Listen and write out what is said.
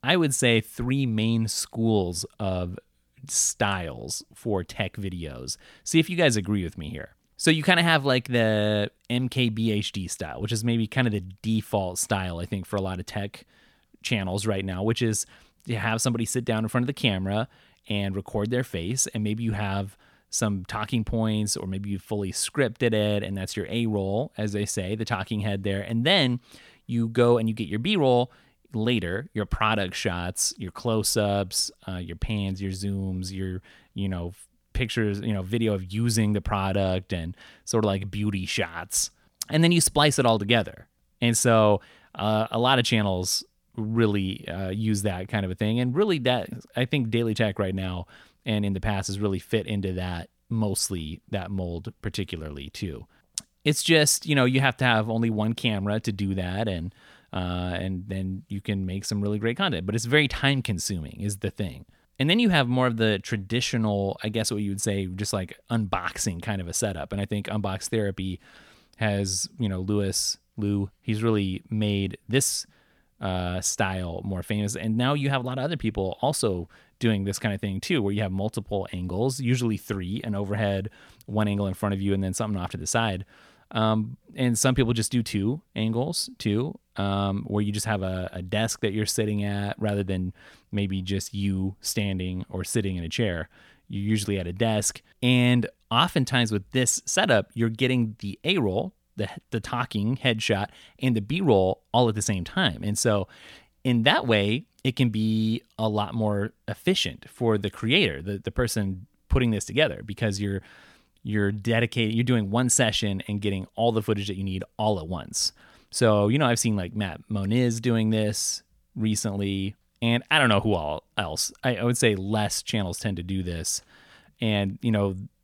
i would say three main schools of styles for tech videos see if you guys agree with me here so you kind of have like the mkbhd style which is maybe kind of the default style i think for a lot of tech channels right now which is to have somebody sit down in front of the camera and record their face and maybe you have some talking points or maybe you've fully scripted it and that's your a roll as they say the talking head there and then you go and you get your b roll Later, your product shots, your close ups, uh, your pans, your zooms, your, you know, f- pictures, you know, video of using the product and sort of like beauty shots. And then you splice it all together. And so uh, a lot of channels really uh, use that kind of a thing. And really, that I think Daily Tech right now and in the past has really fit into that mostly that mold, particularly too. It's just, you know, you have to have only one camera to do that. And uh, and then you can make some really great content. but it's very time consuming is the thing. And then you have more of the traditional, I guess what you would say, just like unboxing kind of a setup. And I think unbox therapy has, you know, Lewis, Lou, he's really made this uh, style more famous. And now you have a lot of other people also doing this kind of thing too, where you have multiple angles, usually three, an overhead, one angle in front of you, and then something off to the side. Um and some people just do two angles too, um, where you just have a, a desk that you're sitting at rather than maybe just you standing or sitting in a chair. You're usually at a desk. And oftentimes with this setup, you're getting the A roll, the the talking headshot, and the B roll all at the same time. And so in that way it can be a lot more efficient for the creator, the the person putting this together because you're you're dedicated you're doing one session and getting all the footage that you need all at once so you know i've seen like matt moniz doing this recently and i don't know who all else I, I would say less channels tend to do this and you know